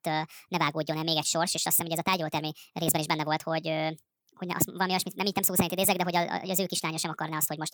ne vágódjon el még egy sors, és azt hiszem, hogy ez a tárgyalótermi részben is benne volt, hogy, hogy ne azt, valami olyasmit, nem így nem szó szerint idézek, de hogy, a, a, az ő kislánya sem akarná azt, hogy most